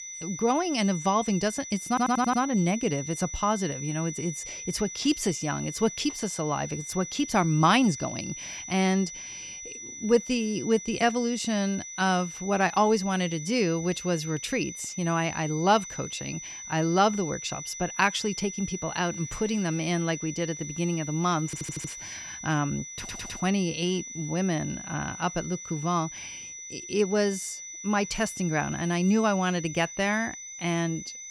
Growing and evolving doesn't—it's not a negative. It's a positive. You know, it's—it's—it's it's, it's what keeps us young. It's what keeps us alive. It's what keeps our minds going. And with the with the evolution of what I always wanted to do, which was retreats. You know, I, I love coaching. I love the workshops. But actually taking people out and putting them in, like we did at the beginning of the month, um, twenty eight women uh, up at Le couvent. It was my testing ground, and I knew I wanted to get there and